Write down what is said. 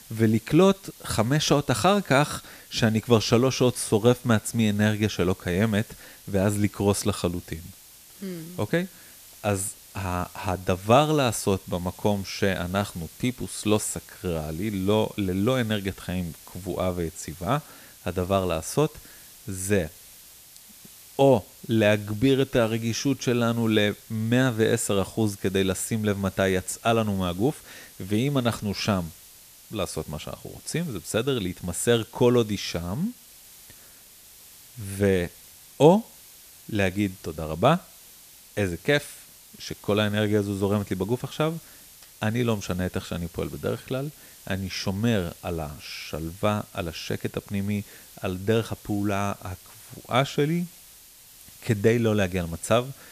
חמש שעות אחר כך, שאני כבר שלוש שעות שורף מעצמי אנרגיה שלא קיימת, ואז לקרוס לחלוטין, אוקיי? Mm. Okay? אז הדבר לעשות במקום שאנחנו טיפוס לא סקרלי, לא, ללא אנרגיית חיים קבועה ויציבה, הדבר לעשות זה. או להגביר את הרגישות שלנו ל-110 כדי לשים לב מתי יצאה לנו מהגוף, ואם אנחנו שם לעשות מה שאנחנו רוצים, זה בסדר, להתמסר כל עוד היא שם, ואו להגיד תודה רבה, איזה כיף שכל האנרגיה הזו זורמת לי בגוף עכשיו, אני לא משנה את איך שאני פועל בדרך כלל, אני שומר על השלווה, על השקט הפנימי, על דרך הפעולה הקבועה שלי. כדי לא להגיע למצב